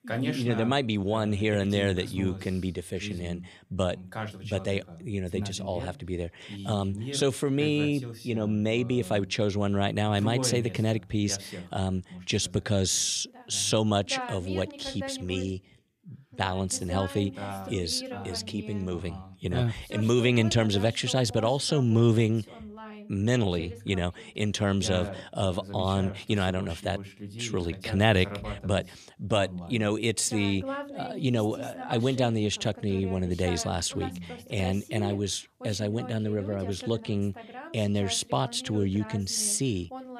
you know, there might be one here and there that you can be deficient in, but. But they you know they just all have to be there um, so for me you know maybe if I chose one right now I might say the kinetic piece um, just because so much of what keeps me balanced and healthy is is keeping moving you know yeah. and moving in terms of exercise but also moving mentally you know in terms of of on you know I don't know if that it's really kinetic, but but you know it's the uh, you know, I went down the Ishtukne one of the days last week, and, and I was as I went down the river, I was looking, and there's spots to where you can see